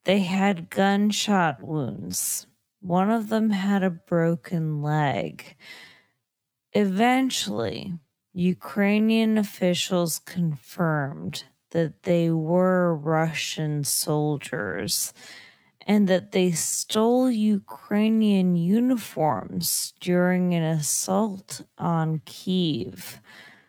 they had gunshot wounds one of them had a broken leg Eventually, Ukrainian officials confirmed that they were Russian soldiers and that they stole Ukrainian uniforms during an assault on Kyiv.